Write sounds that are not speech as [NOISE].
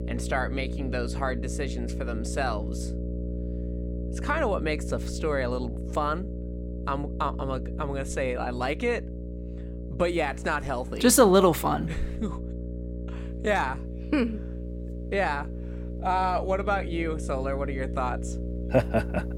and start making those hard decisions for themselves it's kind of what makes the story a little fun I'm, I'm, I'm gonna say i like it but yeah it's not healthy just a little fun [LAUGHS] yeah [LAUGHS] yeah uh, what about you solar what are your thoughts